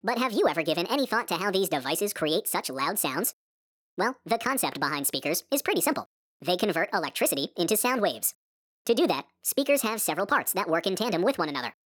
But have you ever given any thought to how these devices create such loud sounds? Well, the concept behind speakers is pretty simple. They convert electricity into sound waves. To do that, speakers have several parts that work in tandem with one another.